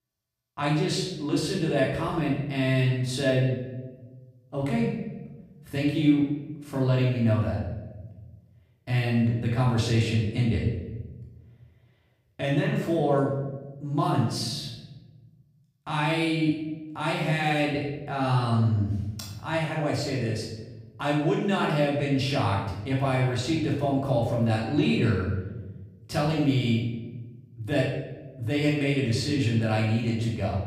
I just listened to that comment and said. Okay. Thank you for letting me know that. And the conversation ended. And then for months I I had um I how do I say this? I would not have been shocked if I received a phone call from that leader telling me that they had made a decision that I needed to go.